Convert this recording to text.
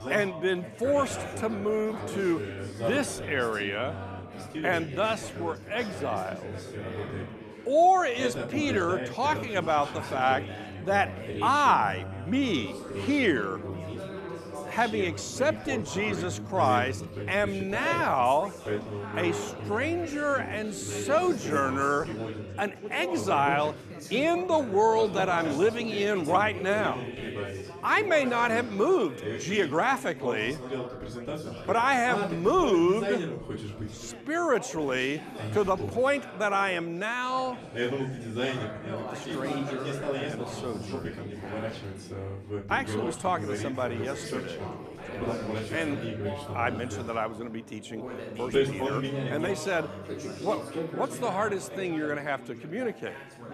and been forced to move to this area and thus were exiles? Or is Peter talking about the fact that I, me, here, having accepted Jesus Christ, am now a stranger and sojourner, an exile in the world that I'm living in right now? I may not have moved geographically, but I have moved spiritually to the point that I am now a stranger and a sojourner. I actually was talking to somebody yesterday, and I mentioned that I was going to be teaching 1 Peter, and they said, What's the hardest thing you're going to have to communicate?